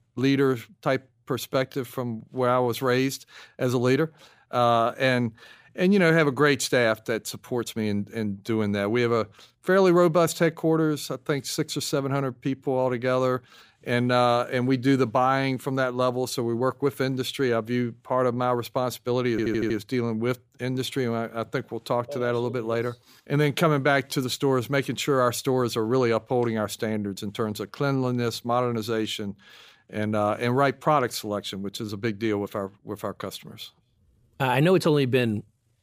leader type perspective from where i was raised as a leader uh, and and you know have a great staff that supports me in, in doing that we have a fairly robust headquarters i think six or seven hundred people all together and, uh, and we do the buying from that level so we work with industry i view part of my responsibility is dealing with industry and i, I think we'll talk oh, to that yes. a little bit later and then coming back to the stores making sure our stores are really upholding our standards in terms of cleanliness modernization and, uh, and right product selection, which is a big deal with our with our customers I know it's only been